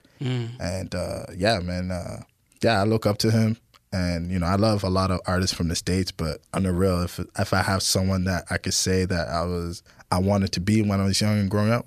mm. and uh, yeah man uh, yeah i look up to him and you know i love a lot of artists from the states but on the real if, if i have someone that i could say that i was i wanted to be when i was young and growing up